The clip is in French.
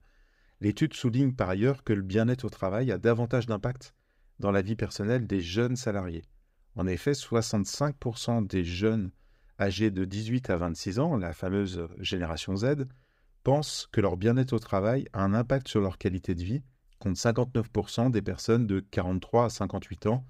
L'étude souligne par ailleurs que le bien-être au travail a davantage d'impact dans la vie personnelle des jeunes salariés. En effet, 65% des jeunes âgés de 18 à 26 ans, la fameuse génération Z, pensent que leur bien-être au travail a un impact sur leur qualité de vie, contre 59% des personnes de 43 à 58 ans,